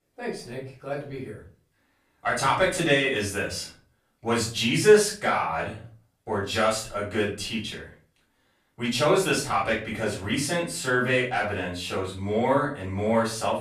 Thanks, Nick. Glad to be here. Our topic today is this Was Jesus God or just a good teacher? We chose this topic because recent survey evidence shows more and more self